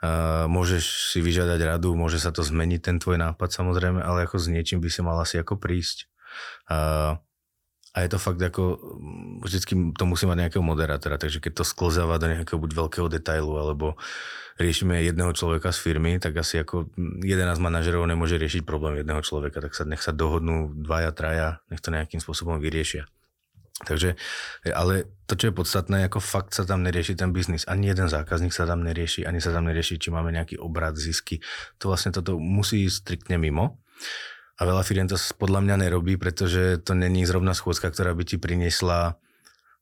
môžeš si vyžiadať radu, môže sa to zmeniť ten tvoj nápad samozrejme, ale ako s niečím by si mal asi ako prísť. Uh, a je to fakt ako, vždycky to musí mať nejakého moderátora, takže keď to sklzáva do nejakého buď veľkého detailu alebo riešime jedného človeka z firmy, tak asi ako z manažerov nemôže riešiť problém jedného človeka, tak sa nech sa dohodnú dvaja, traja, nech to nejakým spôsobom vyriešia. Takže, ale to, čo je podstatné, ako fakt sa tam nerieši ten biznis. Ani jeden zákazník sa tam nerieši, ani sa tam nerieši, či máme nejaký obrad, zisky. To vlastne toto musí ísť striktne mimo. A veľa firiem to podľa mňa nerobí, pretože to není zrovna schôdzka, ktorá by ti priniesla